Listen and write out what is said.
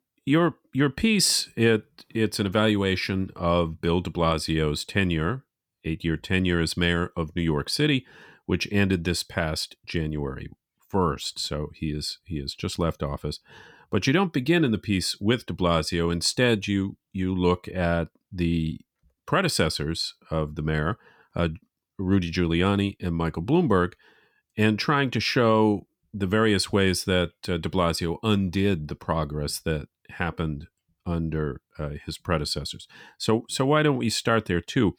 your your piece it it's an evaluation of bill de blasio's tenure eight-year tenure as mayor of new york city which ended this past january 1st so he is he has just left office but you don't begin in the piece with De Blasio. Instead, you you look at the predecessors of the mayor, uh, Rudy Giuliani and Michael Bloomberg, and trying to show the various ways that uh, De Blasio undid the progress that happened under uh, his predecessors. So, so why don't we start there too?